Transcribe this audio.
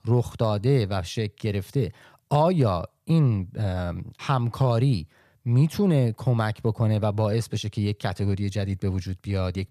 رخ داده و شکل گرفته آیا این همکاری میتونه کمک بکنه و باعث بشه که یک کتگوری جدید به وجود بیاد